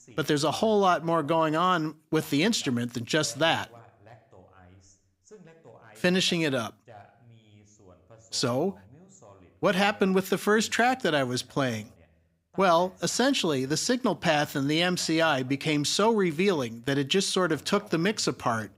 but there's a whole lot more going on with the instrument than just that. Finishing it up. So, what happened with the first track that I was playing? Well, essentially the signal path in the MCI became so revealing that it just sort of took the mix apart,